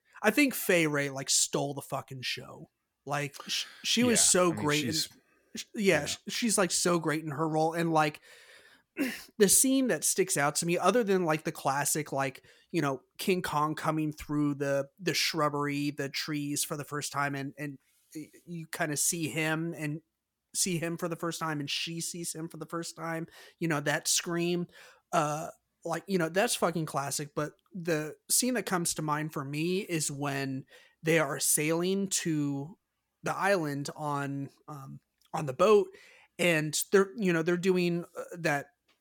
I think Ray like stole the fucking show. Like she, she yeah, was so I great. Mean, she's, in, yeah, yeah, she's like so great in her role, and like the scene that sticks out to me other than like the classic like you know king kong coming through the the shrubbery the trees for the first time and and you kind of see him and see him for the first time and she sees him for the first time you know that scream uh like you know that's fucking classic but the scene that comes to mind for me is when they are sailing to the island on um on the boat and they're you know they're doing that